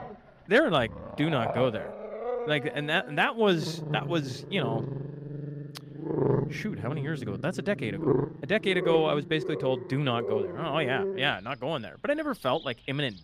they're like, do not go there. Like and that and that was that was, you know, shoot, how many years ago? That's a decade ago. A decade ago, I was basically told, "Do not go there." Oh yeah, yeah, not going there. But I never felt like imminent